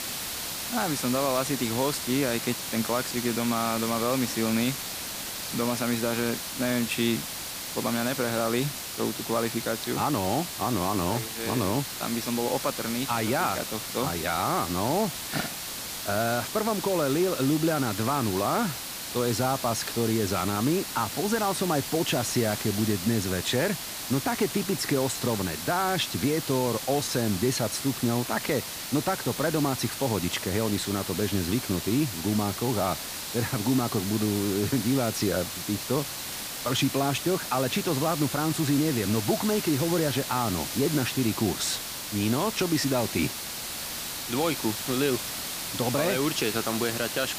Ja by som dával asi tých hostí, aj keď ten Klaxvik je doma, doma veľmi silný. Doma sa mi zdá, že neviem, či podľa mňa neprehrali Tú tú kvalifikáciu. Áno, áno, áno. Takže ano. tam by som bol opatrný. Čo a, ja, tohto. a ja, a no. ja, V prvom kole Ljubljana 2-0. To je zápas, ktorý je za nami. A pozeral som aj počasie, aké bude dnes večer. No také typické ostrovné. Dášť, vietor, 8, 10 stupňov. Také, no takto, pre domácich v pohodičke. He, oni sú na to bežne zvyknutí v gumákoch. A teda v gumákoch budú diváci a týchto. V prší plášťoch, ale či to zvládnu francúzi neviem, no bookmakeri hovoria, že áno 1-4 kurs. Nino, čo by si dal ty? Dvojku Lil. Dobre. Ale určite sa tam bude hrať